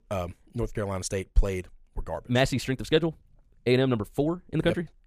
um, North Carolina State played were garbage. Massy strength of schedule, A and M number four in the country,